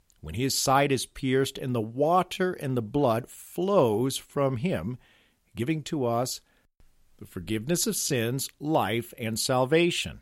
When his side is pierced and the water and the blood flows from him, giving to us the forgiveness of sins, life, and salvation.